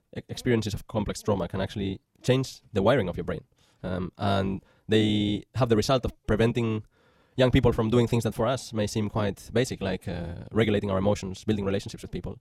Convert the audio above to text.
e- experiences of complex trauma can actually change the wiring of your brain um and they have the result of preventing young people from doing things that for us may seem quite basic like uh... regulating our emotions building relationships with people